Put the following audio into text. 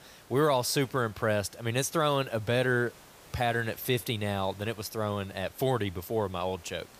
we were all super impressed. I mean, it's throwing a better pattern at fifty now than it was throwing at forty before my old choke.